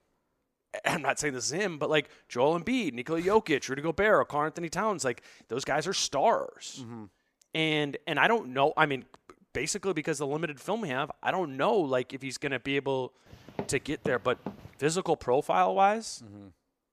I'm not saying this is him, but like Joel Embiid, Nikola Jokic, Rudy Gobert, Carl Anthony Towns, like those guys are stars, mm-hmm. and and I don't know. I mean, basically because the limited film we have, I don't know like if he's going to be able to get there, but physical profile wise, mm-hmm.